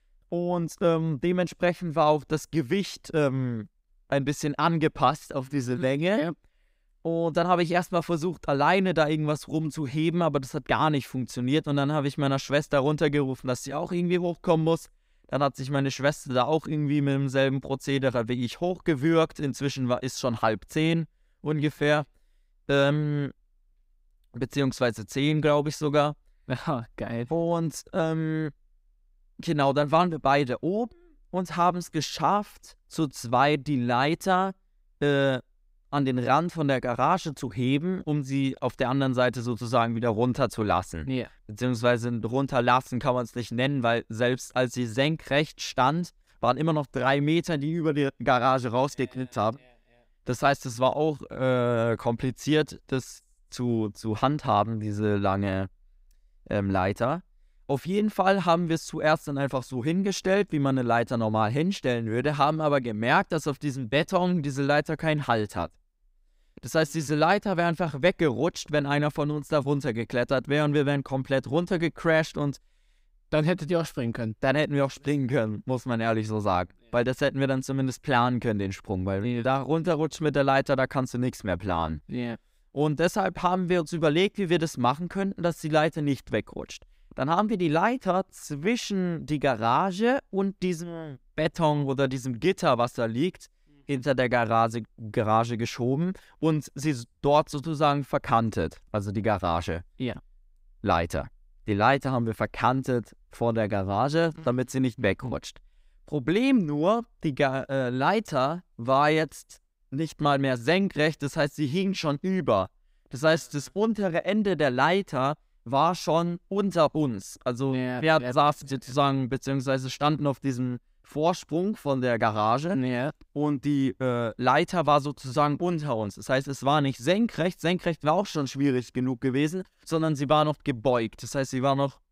Und ähm, dementsprechend war auch das Gewicht. Ähm, ein bisschen angepasst auf diese Länge. Ja. Und dann habe ich erstmal versucht, alleine da irgendwas rumzuheben, aber das hat gar nicht funktioniert. Und dann habe ich meiner Schwester runtergerufen, dass sie auch irgendwie hochkommen muss. Dann hat sich meine Schwester da auch irgendwie mit demselben Prozedere wie hochgewürgt. Inzwischen war, ist es schon halb zehn ungefähr. Ähm, beziehungsweise zehn, glaube ich sogar. Ja, oh, geil. Und ähm, genau, dann waren wir beide oben. Und haben es geschafft, zu zwei die Leiter äh, an den Rand von der Garage zu heben, um sie auf der anderen Seite sozusagen wieder runterzulassen. Yeah. Beziehungsweise runterlassen kann man es nicht nennen, weil selbst als sie senkrecht stand, waren immer noch drei Meter, die über die Garage rausgeknickt yeah, haben. Yeah, yeah. Das heißt, es war auch äh, kompliziert, das zu, zu handhaben, diese lange ähm, Leiter. Auf jeden Fall haben wir es zuerst dann einfach so hingestellt, wie man eine Leiter normal hinstellen würde, haben aber gemerkt, dass auf diesem Beton diese Leiter keinen Halt hat. Das heißt, diese Leiter wäre einfach weggerutscht, wenn einer von uns da runtergeklettert wäre und wir wären komplett runtergecrashed und dann hättet ihr auch springen können. Dann hätten wir auch springen können, muss man ehrlich so sagen. Yeah. Weil das hätten wir dann zumindest planen können, den Sprung. Weil wenn yeah. da runterrutscht mit der Leiter, da kannst du nichts mehr planen. Yeah. Und deshalb haben wir uns überlegt, wie wir das machen könnten, dass die Leiter nicht wegrutscht. Dann haben wir die Leiter zwischen die Garage und diesem ja. Beton oder diesem Gitter, was da liegt, hinter der Garage, Garage geschoben und sie ist dort sozusagen verkantet. Also die Garage. Ja. Leiter. Die Leiter haben wir verkantet vor der Garage, damit sie nicht wegrutscht. Problem nur, die Ga- äh, Leiter war jetzt nicht mal mehr senkrecht. Das heißt, sie hing schon über. Das heißt, das untere Ende der Leiter war schon unter uns. Also wir ja, saßen sozusagen, beziehungsweise standen auf diesem Vorsprung von der Garage. Ja. Und die äh, Leiter war sozusagen unter uns. Das heißt, es war nicht senkrecht. Senkrecht war auch schon schwierig genug gewesen, sondern sie war noch gebeugt. Das heißt, sie war noch